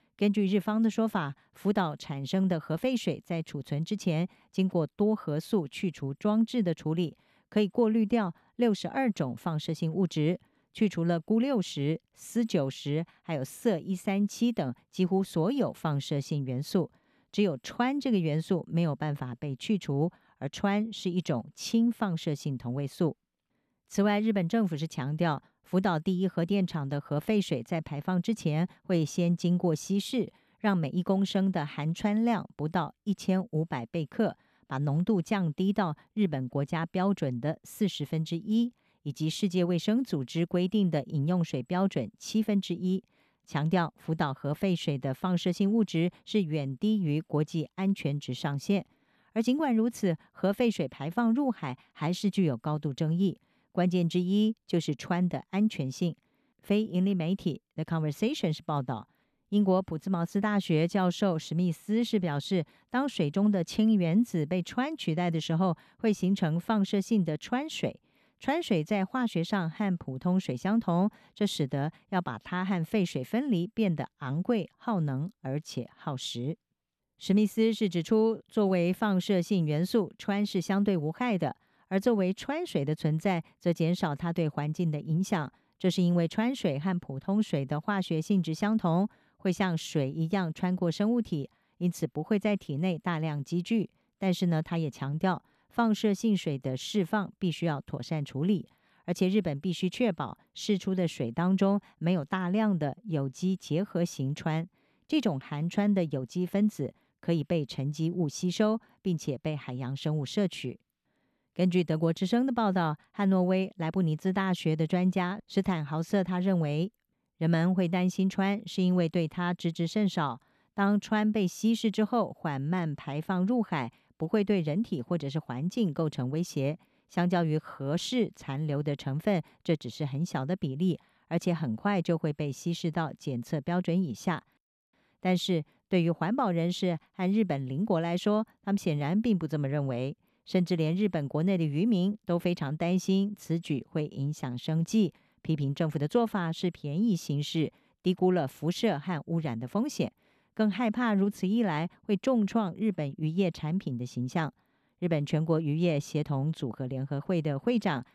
根据日方的说法，福岛产生的核废水在储存之前经过多核素去除装置的处理。可以过滤掉六十二种放射性物质，去除了钴六十、铯九十，还有铯一三七等几乎所有放射性元素，只有氚这个元素没有办法被去除，而氚是一种轻放射性同位素。此外，日本政府是强调，福岛第一核电厂的核废水在排放之前会先经过稀释，让每一公升的含氚量不到一千五百贝克。把浓度降低到日本国家标准的四十分之一，以及世界卫生组织规定的饮用水标准七分之一，强调福岛核废水的放射性物质是远低于国际安全值上限。而尽管如此，核废水排放入海还是具有高度争议。关键之一就是川的安全性。非盈利媒体 The Conversation 是报道。英国普兹茅斯大学教授史密斯是表示，当水中的氢原子被氚取代的时候，会形成放射性的氚水。氚水在化学上和普通水相同，这使得要把它和废水分离变得昂贵、耗能而且耗时。史密斯是指出，作为放射性元素，氚是相对无害的，而作为氚水的存在，则减少它对环境的影响，这是因为氚水和普通水的化学性质相同。会像水一样穿过生物体，因此不会在体内大量积聚。但是呢，他也强调，放射性水的释放必须要妥善处理，而且日本必须确保释出的水当中没有大量的有机结合型穿这种含穿的有机分子可以被沉积物吸收，并且被海洋生物摄取。根据德国之声的报道，汉诺威莱布尼兹大学的专家史坦豪瑟他认为。人们会担心川，是因为对它知之甚少。当川被稀释之后，缓慢排放入海，不会对人体或者是环境构成威胁。相较于合适残留的成分，这只是很小的比例，而且很快就会被稀释到检测标准以下。但是，对于环保人士和日本邻国来说，他们显然并不这么认为。甚至连日本国内的渔民都非常担心此举会影响生计。批评政府的做法是便宜行事，低估了辐射和污染的风险，更害怕如此一来会重创日本渔业产品的形象。日本全国渔业协同组合联合会的会长